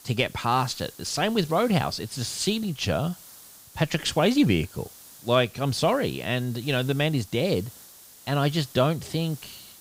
to get past it. Same with Roadhouse. It's a signature Patrick Swayze vehicle. Like, I'm sorry. And, you know, the man is dead. And I just don't think